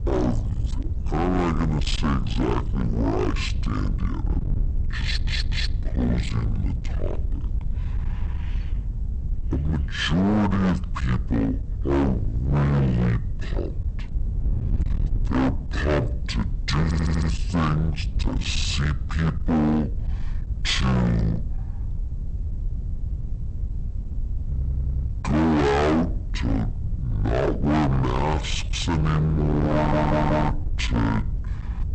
are. I'm not going to say exactly where I stand yet. I'm just posing the topic. A majority of people are really pumped. They're pumped to do things, to see people, to go out, to not wear masks anymore, to